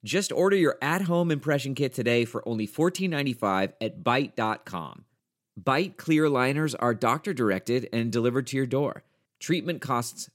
Just order your at home impression kit today for only $14.95 at bite.com. Bite clear liners are doctor directed and delivered to your door. Treatment costs